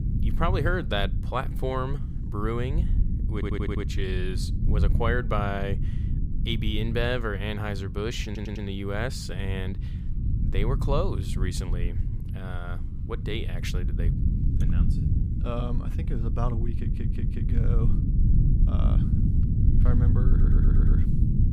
you've probably heard that Platform Brewing, which is was acquired by AB InBev or Anheuser-Busch in the US, and they were closed recently. Uh, what date actually did they announce it? Um, I think it was about a week ago. Uh, if I remember.